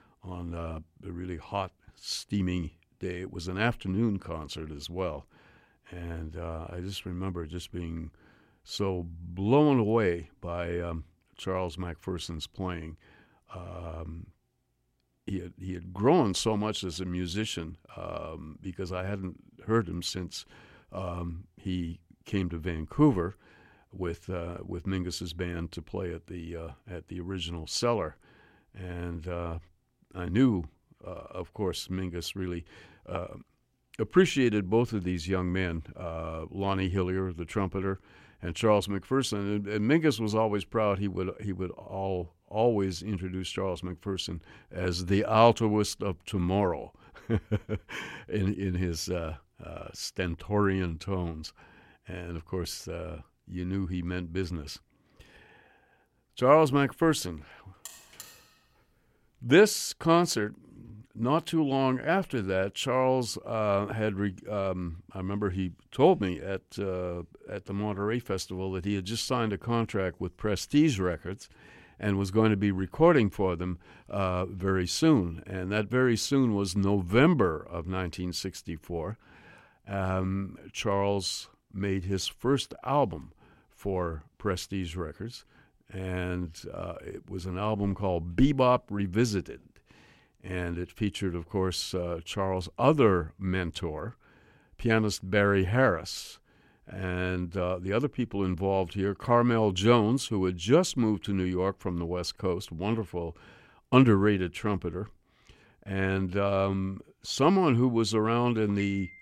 on uh, a really hot, steamy day, it was an afternoon concert as well. And uh, I just remember just being. So blown away by um, Charles McPherson's playing, um, he had he had grown so much as a musician um, because I hadn't heard him since um, he came to Vancouver with uh, with Mingus's band to play at the uh, at the original cellar, and uh, I knew, uh, of course, Mingus really uh, appreciated both of these young men, uh, Lonnie Hillier, the trumpeter and Charles McPherson and, and Mingus was always proud he would he would all, always introduce Charles McPherson as the altoist of tomorrow in in his uh, uh, stentorian tones and of course uh, you knew he meant business Charles McPherson this concert not too long after that Charles uh, had re- um, I remember he told me at uh at the Monterey Festival, that he had just signed a contract with Prestige Records and was going to be recording for them uh, very soon. And that very soon was November of 1964. Um, Charles made his first album for Prestige Records, and uh, it was an album called Bebop Revisited. And it featured, of course, uh, Charles' other mentor, pianist Barry Harris. And uh, the other people involved here: Carmel Jones, who had just moved to New York from the West Coast, wonderful, underrated trumpeter, and um, someone who was around in the